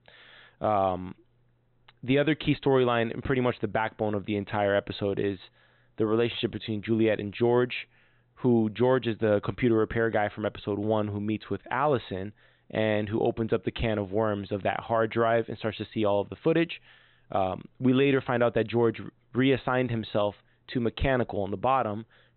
Um, the other key storyline and pretty much the backbone of the entire episode is the relationship between Juliet and George. Who George is the computer repair guy from episode one who meets with Allison and who opens up the can of worms of that hard drive and starts to see all of the footage. Um, we later find out that George reassigned himself to mechanical on the bottom